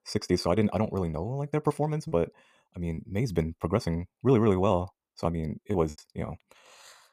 sixties, so I didn't I don't really know like their performance. But I mean, May's been progressing really really well. So I mean, it was you know,